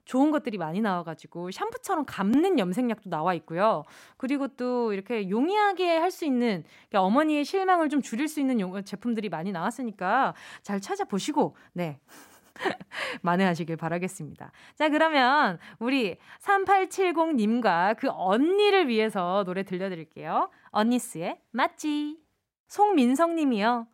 좋은 것들이 많이 나와 가지고 샴푸처럼 감는 염색약도 나와 있고요 그리고 또 이렇게 용이하게 할수 있는 그러니까 어머니의 실망을 좀 줄일 수 있는 제품들이 많이 나왔으니까 잘 찾아보시고 네. 만회하시길 바라겠습니다. 자 그러면 우리 3870님과 그 언니를 위해서 노래 들려드릴게요. 언니스의 맞지 송민성님이요.